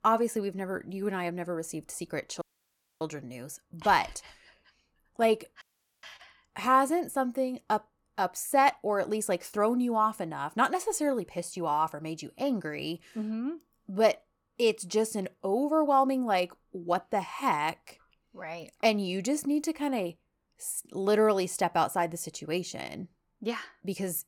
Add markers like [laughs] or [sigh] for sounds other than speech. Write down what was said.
obviously we've never you and I have never received secret children news, but [laughs] like hasn't something up upset or at least like thrown you off enough not necessarily pissed you off or made you angry mm-hmm. but it's just an overwhelming like what the heck right and you just need to kind of s- literally step outside the situation yeah because